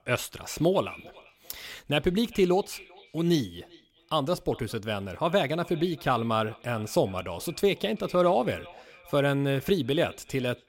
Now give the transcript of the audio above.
Östra Småland. När publik tillåts och ni Andra Sporthuset-vänner, har vägarna förbi Kalmar en sommardag så tveka inte att höra av er för en fribiljett till ett